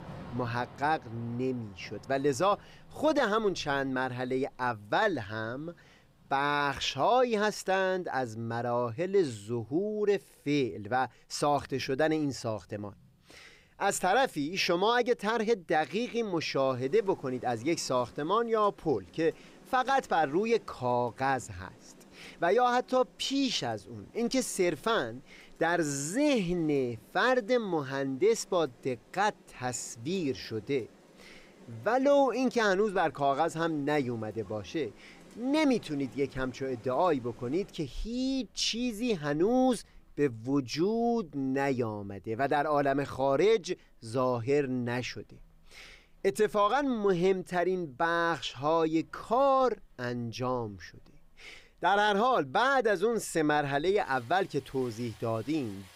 محقق نمیشد و لذا خود همون چند مرحله اول هم بخش هایی هستند از مراحل ظهور فعل و ساخته شدن این ساختمان از طرفی شما اگه طرح دقیقی مشاهده بکنید از یک ساختمان یا پل که فقط بر روی کاغذ هست و یا حتی پیش از اون اینکه که صرفا در ذهن فرد مهندس با دقت تصویر شده ولو اینکه هنوز بر کاغذ هم نیومده باشه نمیتونید یک همچو ادعایی بکنید که هیچ چیزی هنوز به وجود نیامده و در عالم خارج ظاهر نشده اتفاقا مهمترین بخش های کار انجام شده در هر حال بعد از اون سه مرحله اول که توضیح دادیم